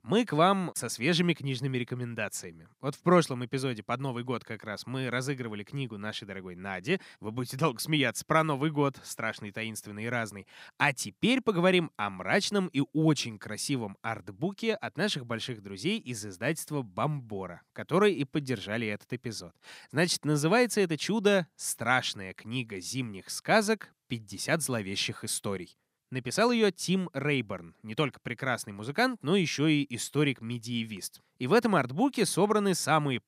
мы к вам со свежими книжными рекомендациями. Вот в прошлом эпизоде под Новый год как раз мы разыгрывали книгу нашей дорогой Нади. Вы будете долго смеяться про Новый год, страшный, таинственный и разный. А теперь поговорим о мрачном и очень красивом артбуке от наших больших друзей из издательства Бомбора, которые и поддержали этот эпизод. Значит, называется это чудо «Страшная книга зимних сказок». 50 зловещих историй. Написал ее Тим Рейберн, не только прекрасный музыкант, но еще и историк-медиевист. И в этом артбуке собраны самые